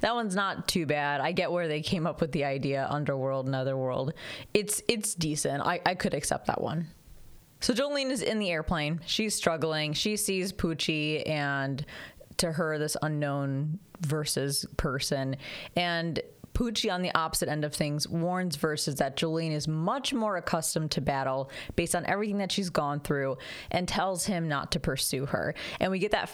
that one's not too bad. I get where they came up with the idea, Underworld, Netherworld. It's it's decent. I, I could accept that one. So Jolene is in the airplane. She's struggling. She sees Poochie and, to her, this unknown versus person. And Poochie, on the opposite end of things, warns Versus that Jolene is much more accustomed to battle based on everything that she's gone through and tells him not to pursue her. And we get that